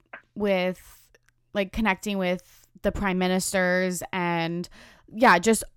with like connecting with the prime ministers and yeah just